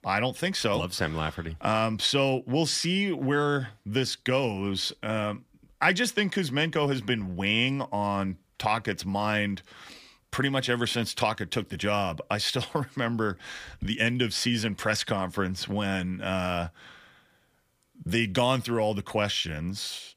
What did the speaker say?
I don't think so. I love Sam Lafferty. Um, so we'll see where this goes. Um, I just think Kuzmenko has been weighing on Talkett's mind pretty much ever since Talkett took the job. I still remember the end of season press conference when uh, they'd gone through all the questions